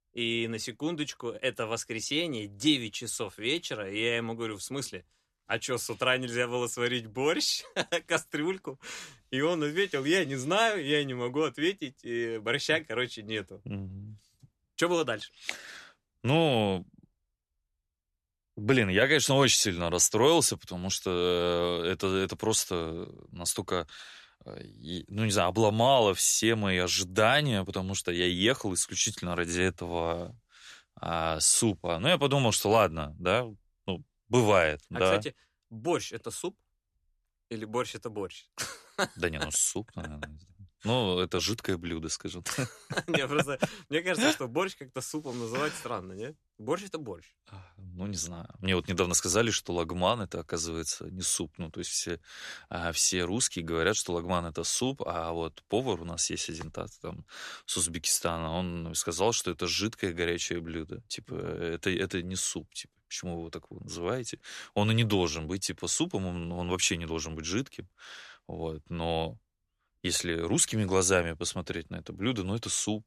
И на секундочку, это воскресенье, 9 часов вечера. И я ему говорю: в смысле, а что, с утра нельзя было сварить борщ, кастрюльку? И он ответил: я не знаю, я не могу ответить, и борща, короче, нету. Mm-hmm. Что было дальше? Ну. Блин, я, конечно, очень сильно расстроился, потому что это, это просто настолько. И, ну, не знаю, обломала все мои ожидания, потому что я ехал исключительно ради этого а, супа. Ну, я подумал, что ладно, да, ну, бывает, а, да. А, кстати, борщ это суп или борщ это борщ? Да не, ну, суп, наверное, ну, это жидкое блюдо, скажем. Мне кажется, что борщ как-то супом называть странно, нет это борщ. Ну, не знаю. Мне вот недавно сказали, что лагман это оказывается не суп. Ну, то есть, все русские говорят, что лагман это суп, а вот повар, у нас есть один там с Узбекистана. Он сказал, что это жидкое горячее блюдо. Типа, это не суп. Типа. Почему вы его так называете? Он и не должен быть, типа, супом, он вообще не должен быть жидким. Вот, но. Если русскими глазами посмотреть на это блюдо, ну это суп,